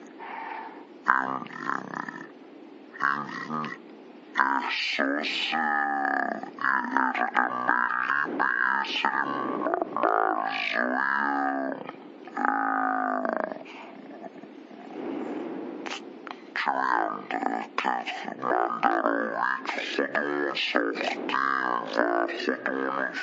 این،, این این, احساس یه ارق ملی به یه سری مرزای چی میگن که من دراوی که خودمون ساختیم و خودمون رو